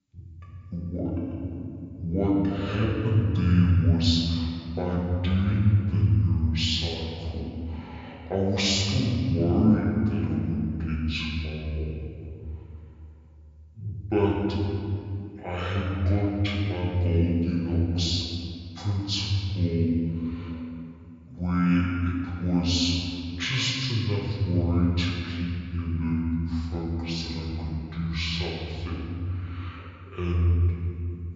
what happened there was by doing the neurocycle i was still worried that i wouldn't get to my mom but i had got to my goldilocks principle where it was just enough worry to keep me alert and focused that i could do something and